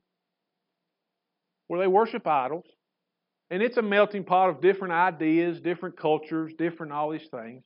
where they worship idols, and it's a melting pot of different ideas, different cultures, different all these things.